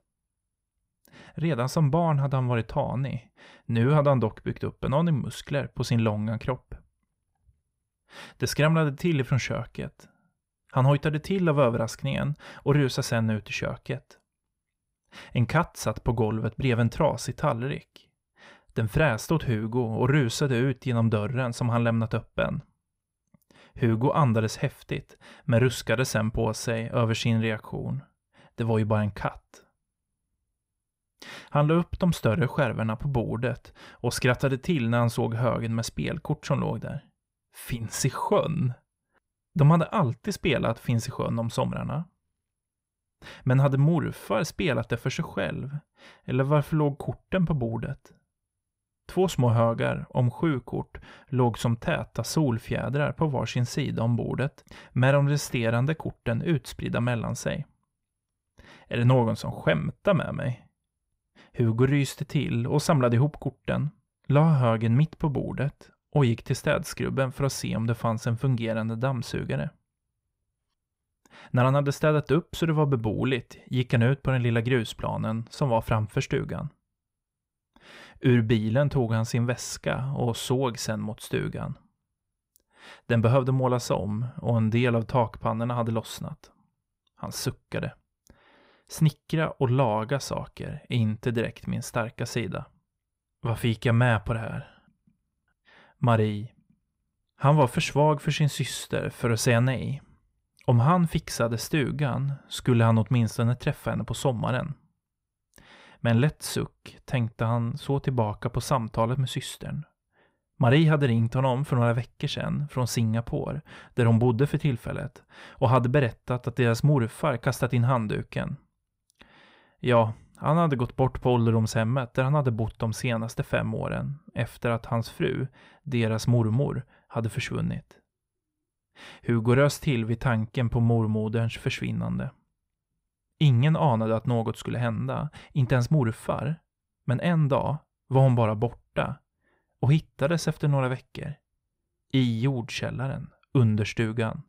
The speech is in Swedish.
Redan som barn hade han varit tanig. Nu hade han dock byggt upp en aning muskler på sin långa kropp. Det skramlade till ifrån köket. Han hojtade till av överraskningen och rusade sedan ut i köket. En katt satt på golvet bredvid en trasig tallrik. Den fräste åt Hugo och rusade ut genom dörren som han lämnat öppen. Hugo andades häftigt, men ruskade sen på sig över sin reaktion. Det var ju bara en katt. Han lade upp de större skärvorna på bordet och skrattade till när han såg högen med spelkort som låg där. Finns i sjön? De hade alltid spelat Finns i sjön om somrarna. Men hade morfar spelat det för sig själv? Eller varför låg korten på bordet? Två små högar om sju kort låg som täta solfjädrar på varsin sida om bordet med de resterande korten utspridda mellan sig. Är det någon som skämtar med mig? Hugo ryste till och samlade ihop korten, la högen mitt på bordet och gick till städskrubben för att se om det fanns en fungerande dammsugare. När han hade städat upp så det var beboeligt gick han ut på den lilla grusplanen som var framför stugan. Ur bilen tog han sin väska och såg sen mot stugan. Den behövde målas om och en del av takpannorna hade lossnat. Han suckade. Snickra och laga saker är inte direkt min starka sida. Vad gick jag med på det här? Marie. Han var för svag för sin syster för att säga nej. Om han fixade stugan skulle han åtminstone träffa henne på sommaren. Men en lätt suck tänkte han så tillbaka på samtalet med systern. Marie hade ringt honom för några veckor sedan från Singapore, där hon bodde för tillfället, och hade berättat att deras morfar kastat in handduken. Ja, han hade gått bort på ålderdomshemmet där han hade bott de senaste fem åren efter att hans fru, deras mormor, hade försvunnit. Hugo röst till vid tanken på mormoderns försvinnande. Ingen anade att något skulle hända, inte ens morfar. Men en dag var hon bara borta och hittades efter några veckor i jordkällaren under stugan.